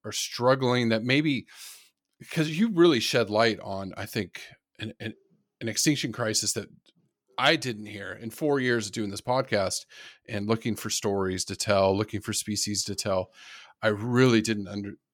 are struggling? That maybe because you really shed light on, I think, an, an, an extinction crisis that. I didn't hear in four years of doing this podcast and looking for stories to tell, looking for species to tell. I really didn't under,